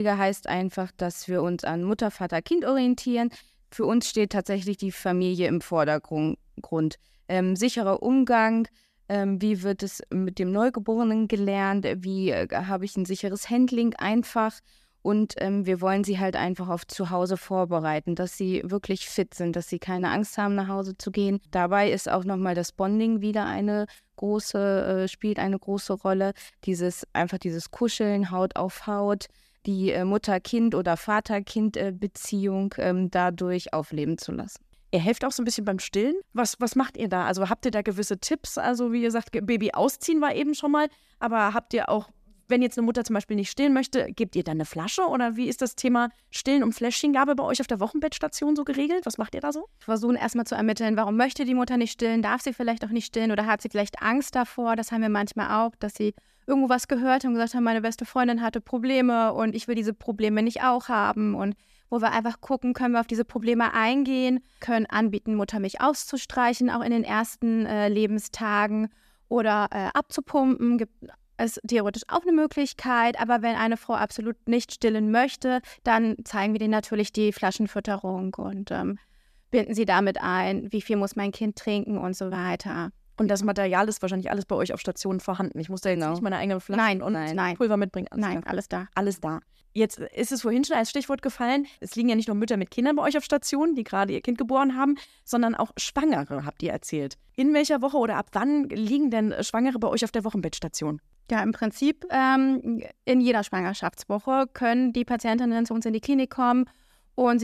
heißt einfach, dass wir uns an Mutter, Vater, Kind orientieren. Für uns steht tatsächlich die Familie im Vordergrund. Ähm, sicherer Umgang, ähm, wie wird es mit dem Neugeborenen gelernt, wie äh, habe ich ein sicheres Handling einfach. Und ähm, wir wollen sie halt einfach auf zu Hause vorbereiten, dass sie wirklich fit sind, dass sie keine Angst haben, nach Hause zu gehen. Dabei ist auch nochmal das Bonding wieder eine große, äh, spielt eine große Rolle. Dieses einfach dieses Kuscheln Haut auf Haut, die äh, Mutter-Kind- oder Vater-Kind-Beziehung ähm, dadurch aufleben zu lassen. Ihr helft auch so ein bisschen beim Stillen. Was, was macht ihr da? Also habt ihr da gewisse Tipps? Also, wie ihr gesagt, Baby ausziehen war eben schon mal. Aber habt ihr auch. Wenn jetzt eine Mutter zum Beispiel nicht stillen möchte, gebt ihr dann eine Flasche oder wie ist das Thema Stillen und Fläschchengabe bei euch auf der Wochenbettstation so geregelt? Was macht ihr da so? Versuchen erstmal zu ermitteln, warum möchte die Mutter nicht stillen? Darf sie vielleicht auch nicht stillen oder hat sie vielleicht Angst davor? Das haben wir manchmal auch, dass sie irgendwo was gehört und gesagt hat: Meine beste Freundin hatte Probleme und ich will diese Probleme nicht auch haben. Und wo wir einfach gucken, können wir auf diese Probleme eingehen, können anbieten, Mutter mich auszustreichen auch in den ersten äh, Lebenstagen oder äh, abzupumpen. Gibt ist theoretisch auch eine Möglichkeit, aber wenn eine Frau absolut nicht stillen möchte, dann zeigen wir denen natürlich die Flaschenfütterung und ähm, binden sie damit ein, wie viel muss mein Kind trinken und so weiter. Und das Material ist wahrscheinlich alles bei euch auf Stationen vorhanden. Ich muss da jetzt genau. nicht meine eigenen Flaschen nein, und nein, Pulver mitbringen. Alles nein, alles da. alles da. Alles da. Jetzt ist es vorhin schon als Stichwort gefallen, es liegen ja nicht nur Mütter mit Kindern bei euch auf Station, die gerade ihr Kind geboren haben, sondern auch Schwangere, habt ihr erzählt. In welcher Woche oder ab wann liegen denn Schwangere bei euch auf der Wochenbettstation? Ja, im Prinzip, ähm, in jeder Schwangerschaftswoche können die Patientinnen zu uns in die Klinik kommen und